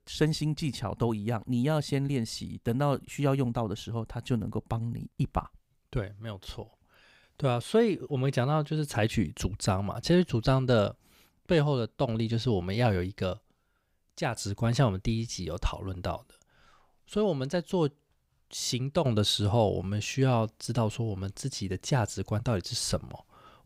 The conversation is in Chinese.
身心技巧都一样，你要先练习，等到需要用到的时候，它就能够帮你一把。对，没有错。对啊，所以我们讲到就是采取主张嘛。其实主张的背后的动力就是我们要有一个价值观，像我们第一集有讨论到的。所以我们在做行动的时候，我们需要知道说我们自己的价值观到底是什么。